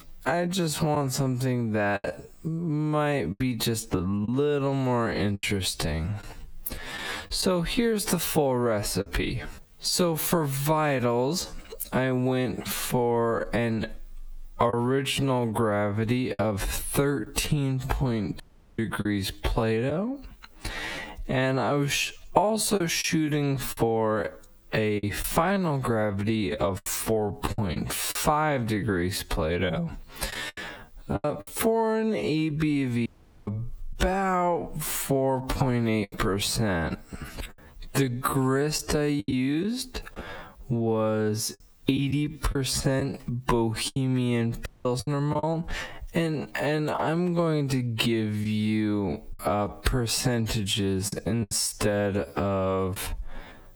I just want something that might be just a little more interesting. So here's the full recipe. So for vitals, I went for an original gravity of 13.2 degrees Play Doh, and I was sh- also shooting for. A final gravity of 4.5 degrees Plato, uh, for an ABV about 4.8%. The grist I used was 80% Bohemian Pilsner malt, and and I'm going to give you uh, percentages instead of